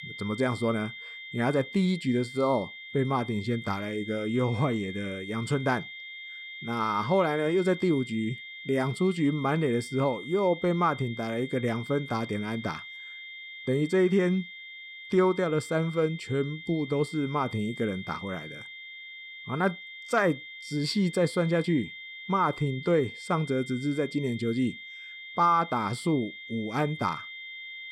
怎么这样说呢？你要在第一局的时候被骂挺先打了一个右外野的阳春蛋。那后来呢，又在第五局两出局满垒的时候又被骂挺打了一个两分打点的安打，等于这一天丢掉了三分，全部都是骂挺一个人打回来的。啊，那再仔细再算下去，骂挺队上泽直至在今年球季八打数五安打。